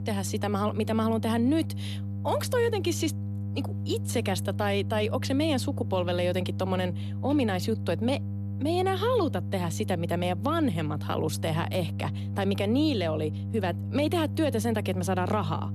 tehdä sitä, mitä mä haluan tehdä nyt. Onko toi jotenkin siis, niin itsekästä, tai, tai onko se meidän sukupolvelle jotenkin tommonen ominaisjuttu, että me me ei enää haluta tehdä sitä, mitä meidän vanhemmat halus tehdä ehkä. Tai mikä niille oli hyvä. Me ei tehdä työtä sen takia, että me saadaan rahaa.